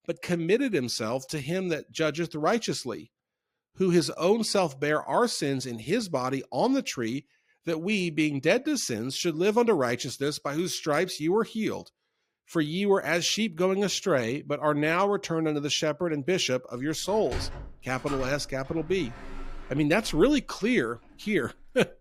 but committed himself to him that judgeth righteously, who his own self bare our sins in his body on the tree, that we, being dead to sins, should live unto righteousness, by whose stripes ye were healed. For ye were as sheep going astray, but are now returned unto the shepherd and bishop of your souls. Capital S, capital B. I mean, that's really clear here